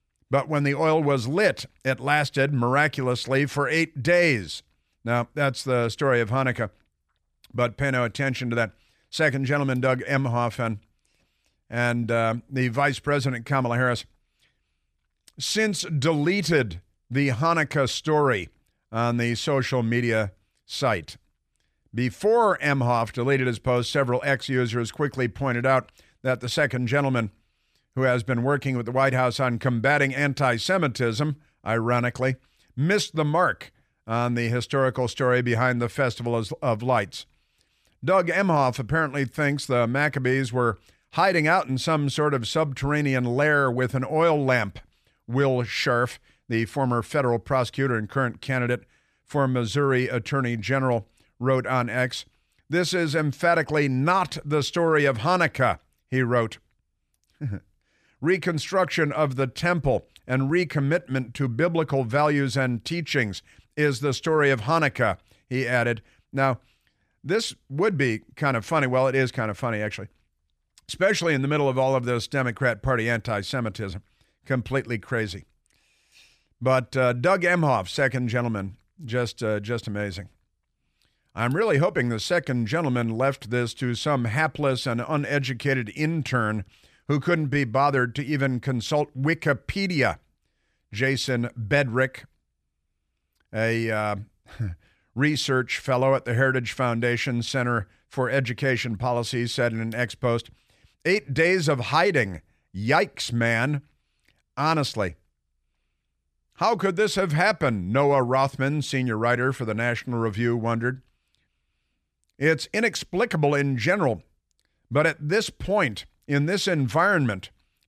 But when the oil was lit, it lasted miraculously for eight days. Now, that's the story of Hanukkah, but pay no attention to that. Second gentleman, Doug Emhoff, and, and uh, the Vice President, Kamala Harris, since deleted the Hanukkah story on the social media site. Before Emhoff deleted his post, several ex users quickly pointed out that the second gentleman, who has been working with the White House on combating anti Semitism, ironically, missed the mark on the historical story behind the Festival of Lights. Doug Emhoff apparently thinks the Maccabees were hiding out in some sort of subterranean lair with an oil lamp, Will Scharf, the former federal prosecutor and current candidate for Missouri Attorney General, wrote on X. This is emphatically not the story of Hanukkah, he wrote. Reconstruction of the temple and recommitment to biblical values and teachings is the story of Hanukkah," he added. Now, this would be kind of funny. Well, it is kind of funny actually, especially in the middle of all of this Democrat Party anti-Semitism, completely crazy. But uh, Doug Emhoff, second gentleman, just uh, just amazing. I'm really hoping the second gentleman left this to some hapless and uneducated intern. Who couldn't be bothered to even consult Wikipedia? Jason Bedrick, a uh, research fellow at the Heritage Foundation Center for Education Policy, said in an ex post Eight days of hiding. Yikes, man. Honestly. How could this have happened? Noah Rothman, senior writer for the National Review, wondered. It's inexplicable in general, but at this point, In this environment,